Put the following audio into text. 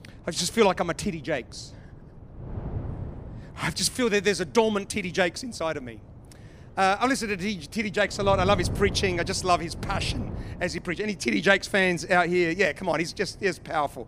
I just feel like I'm a Titty Jake's. I just feel that there's a dormant Titty Jake's inside of me. Uh, I listen to Titty Jake's a lot. I love his preaching. I just love his passion as he preaches. Any Titty Jake's fans out here? Yeah, come on. He's just he's powerful.